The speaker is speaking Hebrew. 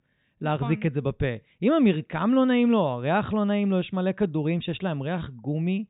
להחזיק נכון. את זה בפה. אם המרקם לא נעים לו, או הריח לא נעים לו, יש מלא כדורים שיש להם ריח גומי,